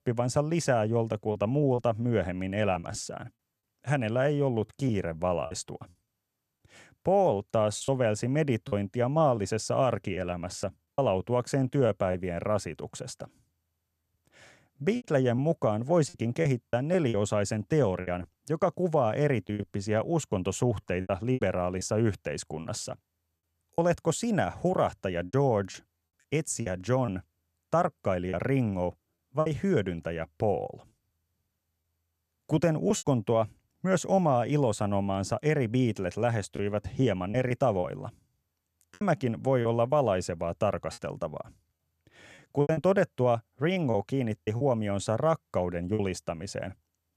lisää joltakulta muulta myöhemmin elämässään. Hänellä ei ollut kiire valaistua. Paul taas sovelsi meditointia maallisessa arkielämässä palautuakseen työpäivien rasituksesta. Beatlejen mukaan voisikin kehittää neliosaisen teorian, joka kuvaa erityyppisiä uskontosuhteita liberaalissa yhteiskunnassa. Oletko sinä hurahtaja George, etsiä John, tarkkailija Ringo vai hyödyntäjä Paul? Kuten uskontoa, myös omaa ilosanomaansa eri beatlet lähestyivät hieman eri tavoilla. Tämäkin voi olla valaisevaa tarkasteltavaa. Kuten todettua, Ringo kiinnitti huomionsa rakkauden julistamiseen,